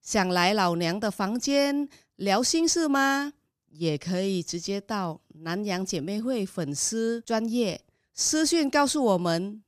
想来老娘的房间聊心事吗？也可以直接到南阳姐妹会粉丝专业私信告诉我们